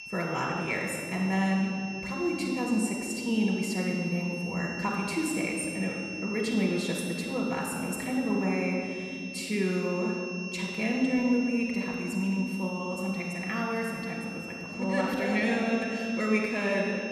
for a lot of years and then probably 2016 we started meeting for coffee Tuesdays and it originally was just the two of us and it was kind of a way to Check in during the week to have these meaningful, sometimes an hour, sometimes it was like a whole afternoon where we could